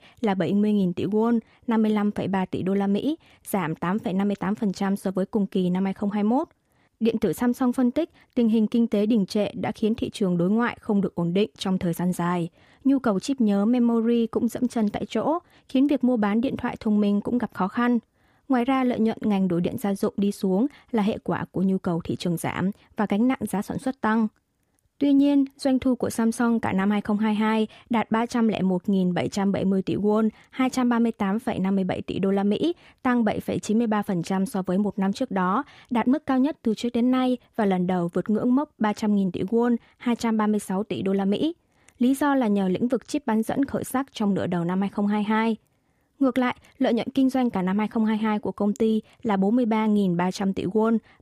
là 70.000 tỷ won, 55,3 tỷ đô la Mỹ, giảm 8,58% so với cùng kỳ năm 2021. Điện tử Samsung phân tích, tình hình kinh tế đình trệ đã khiến thị trường đối ngoại không được ổn định trong thời gian dài. Nhu cầu chip nhớ memory cũng dẫm chân tại chỗ, khiến việc mua bán điện thoại thông minh cũng gặp khó khăn. Ngoài ra, lợi nhuận ngành đồ điện gia dụng đi xuống là hệ quả của nhu cầu thị trường giảm và gánh nặng giá sản xuất tăng. Tuy nhiên, doanh thu của Samsung cả năm 2022 đạt 301.770 tỷ won, 238,57 tỷ đô la Mỹ, tăng 7,93% so với một năm trước đó, đạt mức cao nhất từ trước đến nay và lần đầu vượt ngưỡng mốc 300.000 tỷ won, 236 tỷ đô la Mỹ. Lý do là nhờ lĩnh vực chip bán dẫn khởi sắc trong nửa đầu năm 2022. Ngược lại, lợi nhuận kinh doanh cả năm 2022 của công ty là 43.300 tỷ won,